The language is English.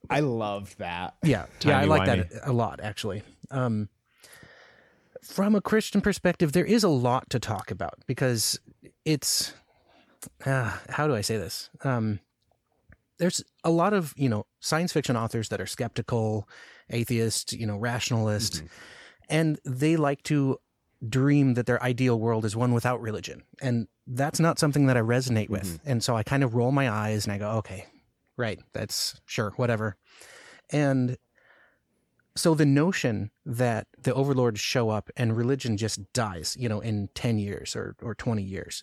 i love that yeah Tommy yeah i whiny. like that a, a lot actually um from a Christian perspective, there is a lot to talk about because it's uh, how do I say this? Um, there's a lot of you know science fiction authors that are skeptical, atheist, you know, rationalist, mm-hmm. and they like to dream that their ideal world is one without religion, and that's not something that I resonate mm-hmm. with. And so I kind of roll my eyes and I go, okay, right, that's sure, whatever, and. So the notion that the overlords show up and religion just dies, you know, in 10 years or, or 20 years.